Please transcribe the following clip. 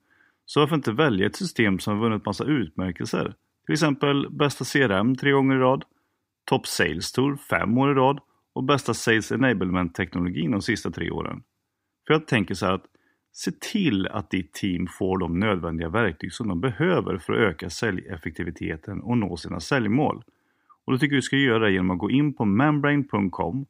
Så varför inte välja ett system som har vunnit massa utmärkelser? Till exempel bästa CRM tre gånger i rad, topp Sales Tour fem år i rad och bästa Sales Enablement-teknologin de sista tre åren. För att Se till att ditt team får de nödvändiga verktyg som de behöver för att öka säljeffektiviteten och nå sina säljmål. Och då tycker jag du ska göra genom att gå in på Membrane.com